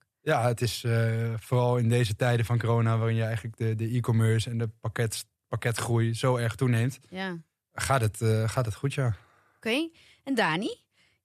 Ja, het is uh, vooral in deze tijden van corona. waarin je eigenlijk de, de e-commerce en de pakket, pakketgroei zo erg toeneemt. Ja. Gaat het, uh, gaat het goed, ja. Oké, okay. en Dani,